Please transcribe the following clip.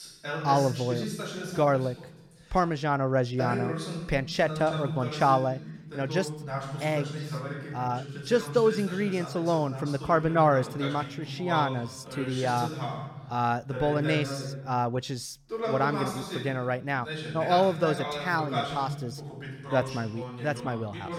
Olive oil, garlic, Parmigiano Reggiano, pancetta or guanciale. You know, just eggs. Uh, just those ingredients alone, from the carbonara's to the amatriciana's to the uh, uh, the bolognese, uh, which is what I'm gonna eat for dinner right now. Now, all of those Italian pastas. That's my we- That's my